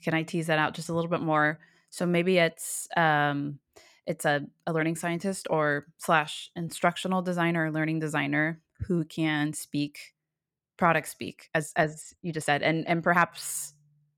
can I tease that out just a little bit more? So maybe it's um it's a a learning scientist or slash instructional designer, or learning designer who can speak product speak as as you just said and and perhaps